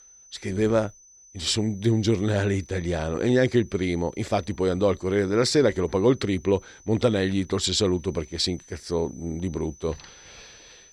scriveva. Di un giornale italiano e neanche il primo, infatti poi andò al Corriere della Sera che lo pagò il triplo. Montanelli gli tolse saluto perché si incazzò di brutto.